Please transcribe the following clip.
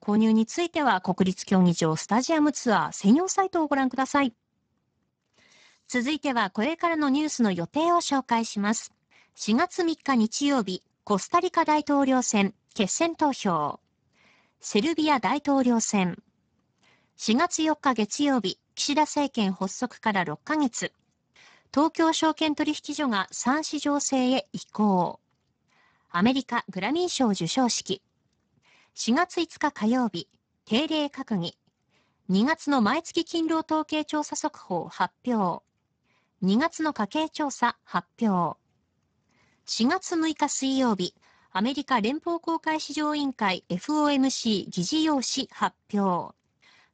購入については国立競技場スタジアムツアー専用サイトをご覧ください。続いてはこれからのニュースの予定を紹介します。4月3日日曜日、コスタリカ大統領選決戦投票。セルビア大統領選。4月4日月曜日、岸田政権発足から6ヶ月。東京証券取引所が3市情勢へ移行。アメリカグラミー賞受賞式。4月5日火曜日、定例閣議。2月の毎月勤労統計調査速報発表。2月の家計調査発表。4月6日水曜日、アメリカ連邦公開市場委員会 FOMC 議事用紙発表。